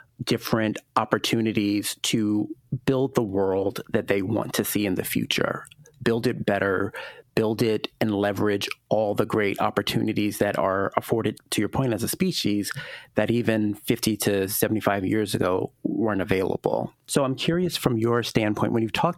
different opportunities to build the world that they want to see in the future, build it better. Build it and leverage all the great opportunities that are afforded, to your point, as a species that even 50 to 75 years ago weren't available. So, I'm curious from your standpoint, when you've